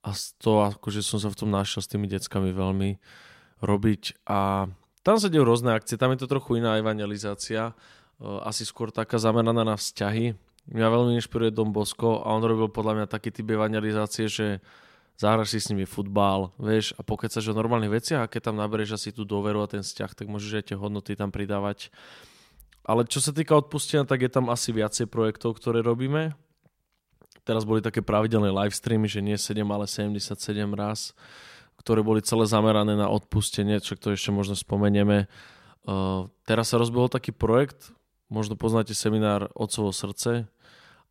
a z to, akože som sa v tom našiel s tými deckami veľmi robiť a tam sa dejú rôzne akcie, tam je to trochu iná evangelizácia, asi skôr taká zameraná na vzťahy. Mňa veľmi inšpiruje Dom Bosko a on robil podľa mňa taký typ evangelizácie, že záhra si s nimi futbal, vieš, a pokiaľ sa že o normálnych veciach, a keď tam nabereš asi tú doveru a ten vzťah, tak môžeš aj tie hodnoty tam pridávať. Ale čo sa týka odpustenia, tak je tam asi viacej projektov, ktoré robíme. Teraz boli také pravidelné live streamy, že nie 7, ale 77 raz, ktoré boli celé zamerané na odpustenie, čo to ešte možno spomenieme. Uh, teraz sa rozbehol taký projekt, možno poznáte seminár Otcovo srdce